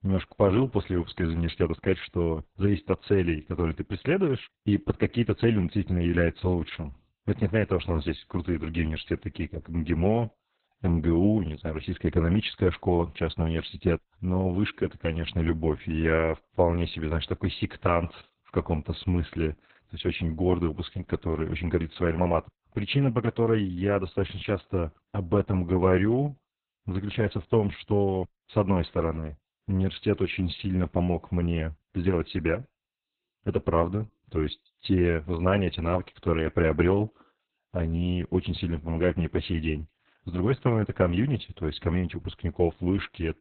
немножко пожил после выпуска из университета, сказать, что зависит от целей, которые ты преследуешь, и под какие-то цели он действительно является лучшим. Это не отменяет того, что у нас здесь крутые другие университеты, такие как МГИМО, МГУ, не знаю, Российская экономическая школа, частный университет. Но вышка — это, конечно, любовь. И я вполне себе, знаешь, такой сектант в каком-то смысле. То есть очень гордый выпускник, который очень горит своей альмаматом. Причина, по которой я достаточно часто об этом говорю, заключается в том, что, с одной стороны, университет очень сильно помог мне сделать себя. Это правда. То есть те знания, те навыки, которые я приобрел, они очень сильно помогают мне и по сей день. С другой стороны, это комьюнити, то есть комьюнити выпускников вышки —